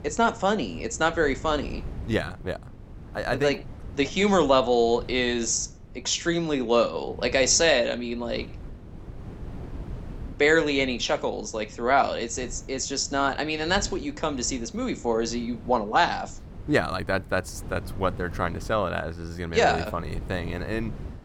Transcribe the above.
it's not funny. It's not very funny. Yeah, yeah. I, I think like the humor level is extremely low. Like I said, I mean like Barely any chuckles like throughout. It's it's it's just not. I mean, and that's what you come to see this movie for is that you want to laugh. Yeah, like that that's that's what they're trying to sell it as is going to be yeah. a really funny thing. And and